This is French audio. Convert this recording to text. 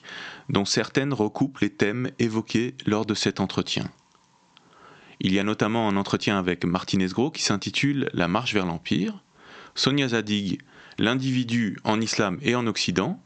dont certaines recoupent les thèmes évoqués lors de cet entretien. Il y a notamment un entretien avec Martinez Gros qui s'intitule La marche vers l'Empire Sonia Zadig, L'individu en islam et en occident